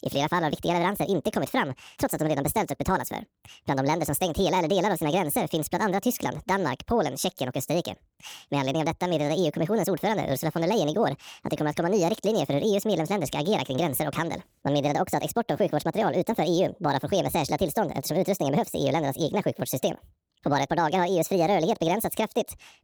I flera fall har viktiga leveranser inte kommit fram trots att de redan beställts och betalats för. Bland de länder som stängt hela eller delar av sina gränser finns bland andra Tyskland, Danmark, Polen, Tjeckien och Österrike. Med anledning av detta meddelade EU-kommissionens ordförande Ursula von der Leyen igår att det kommer att komma nya riktlinjer för hur EUs medlemsländer ska agera kring gränser och handel. Man meddelade också att export av sjukvårdsmaterial utanför EU bara får ske med särskilda tillstånd eftersom utrustningen behövs i EU-ländernas egna sjukvårdssystem. På bara ett par dagar har EUs fria rörlighet begränsats kraftigt